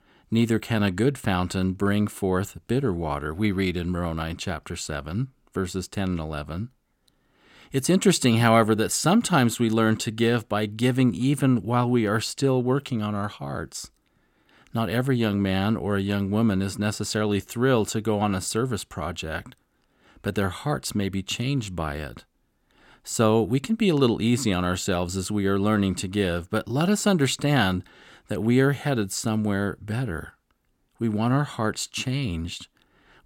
neither can a good fountain bring forth bitter water, we read in Moroni, chapter 7, verses 10 and 11. It's interesting, however, that sometimes we learn to give by giving even while we are still working on our hearts. Not every young man or a young woman is necessarily thrilled to go on a service project, but their hearts may be changed by it. So we can be a little easy on ourselves as we are learning to give, but let us understand that we are headed somewhere better. We want our hearts changed.